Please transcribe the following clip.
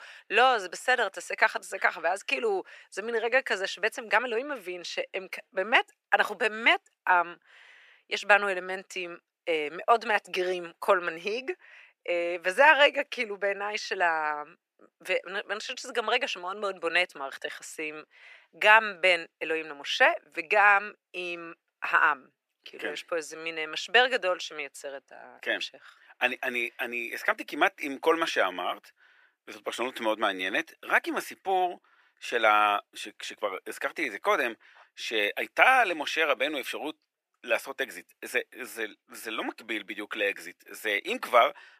לא, זה בסדר, תעשה ככה, תעשה ככה, ואז כאילו, זה מין רגע כזה שבעצם גם אלוהים מבין שהם באמת, אנחנו באמת יש בנו אלמנטים, מאוד מאתגרים כל מנהיג, וזה הרגע, כאילו, בעיניי של ה... ואני חושבת שזה גם רגע שמאוד מאוד בונה את מערכת היחסים גם בין אלוהים למשה וגם עם העם. כן. כאילו, יש פה איזה מין משבר גדול שמייצר את ההמשך. כן. אני, אני, אני הסכמתי כמעט עם כל מה שאמרת, וזאת פרשנות מאוד מעניינת, רק עם הסיפור של ה... ש... שכבר הזכרתי את זה קודם, שהייתה למשה רבנו אפשרות לעשות אקזיט, זה, זה, זה, זה לא מקביל בדיוק לאקזיט, זה אם כבר